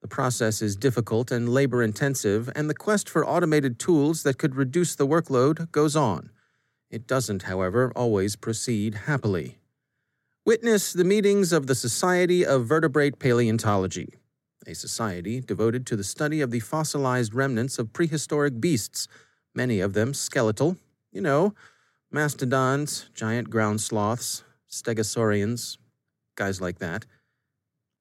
process is difficult and labor intensive, and the quest for automated tools that could reduce the workload goes on. It doesn't, however, always proceed happily. Witness the meetings of the Society of Vertebrate Paleontology, a society devoted to the study of the fossilized remnants of prehistoric beasts, many of them skeletal, you know, mastodons, giant ground sloths. Stegosaurians, guys like that.